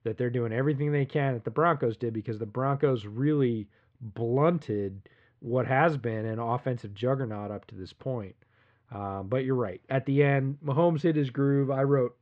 that they're doing everything they can that the Broncos did because the Broncos really blunted what has been an offensive juggernaut up to this point. Uh, but you're right. At the end, Mahomes hit his groove. I wrote,